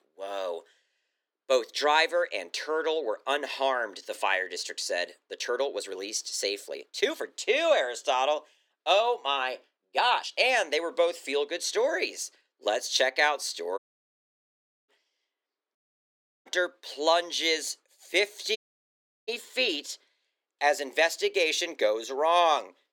Whoa! Both driver and turtle were unharmed. The fire district said the turtle was released safely. Two for two, Aristotle. Oh my gosh! And they were both feel-good stories. Let's check out story hunter plunges 15 20 feet as investigation goes wrong